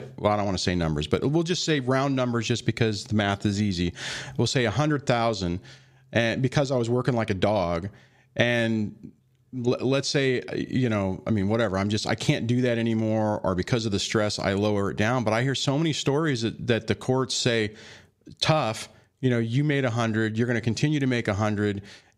I don't want to say numbers but we'll just say round numbers just because the math is easy we'll say a 100,000 and because I was working like a dog and let's say you know i mean whatever i'm just i can't do that anymore or because of the stress i lower it down but i hear so many stories that, that the courts say tough you know you made a hundred you're going to continue to make a hundred